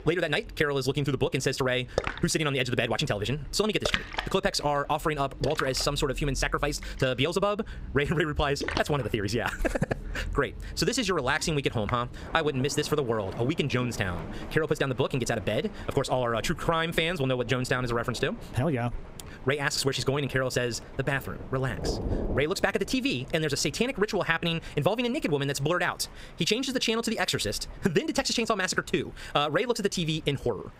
later that night. Carol is looking through the book and says to Ray, Who's sitting on the edge of the bed watching television? So let me get this straight the Klopeks are offering up Walter as some sort of human sacrifice to Beelzebub. Ray, Ray replies, That's one of the theories, yeah. Great, so this is your relaxing week at home, huh? I wouldn't miss this for the world. A week in Jonestown. Carol puts down the book and gets out of bed. Of course, all our uh, true crime fans will know what Jonestown is a reference to. Hell yeah. Ray asks where she's going, and Carol says, The bathroom. Relax. Ray looks back at the TV, and there's a satanic ritual happening involving a naked woman that's blurred out. He changes the channel to The Exorcist. Then to Texas Chainsaw Massacre Two, uh, Ray looks at the TV in horror.